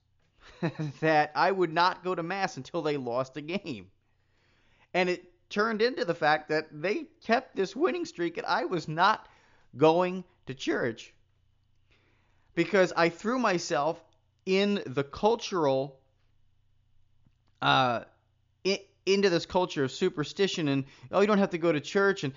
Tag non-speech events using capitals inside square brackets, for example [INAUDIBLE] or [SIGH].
[LAUGHS] that I would not go to mass until they lost a game, and it turned into the fact that they kept this winning streak, and I was not going to church because I threw myself in the cultural uh in, into this culture of superstition and oh you don't have to go to church and